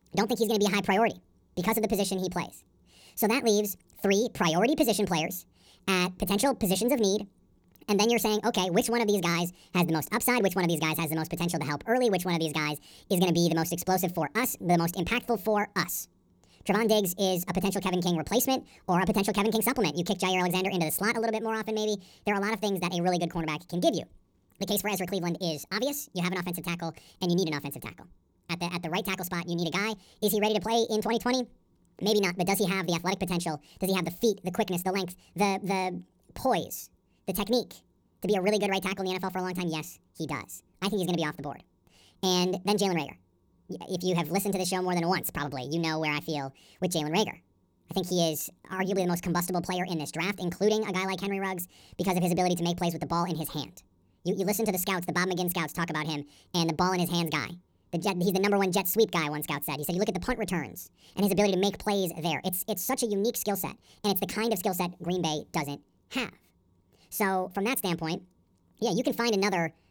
I don't think he's going to be a high priority because of the position he plays so that leaves three priority position players at potential positions of need and then you're saying, okay, which one of these guys has the most upside? Which one of these guys has the most potential to help early? Which one of these guys is going to be the most explosive for us, but the most impactful for us? Trevon Diggs is a potential Kevin King replacement or a potential Kevin King supplement. You kick Jair Alexander into the slot a little bit more often, maybe. There are a lot of things that a really good cornerback can give you. The case for Ezra Cleveland is obvious. You have an offensive tackle and you need an offensive tackle. At the at the right tackle spot, you need a guy. Is he ready to play in 2020? Maybe not. But does he have the athletic potential? Does he have the feet, the quickness, the length, the, the poise, the technique to be a really good right tackle in the NFL for a long time? Yes, he does. I think he's going to be off the board. And then Jalen Rager. If you have listened to this show more than once, probably you know where I feel with Jalen Rager. I think he is arguably the most combustible player in this draft, including a guy like Henry Ruggs, because of his ability to make plays with the ball in his hand. You you listen to the scouts, the Bob McGinn scouts, talk about him and the ball in his hands guy. The jet, he's the number one jet sweep guy, one scout said. He said, You look at the punt returns. And his ability to make plays there. It's it's such a unique skill set. And it's the kind of skill set Green Bay doesn't have. So from that standpoint, yeah, you can find another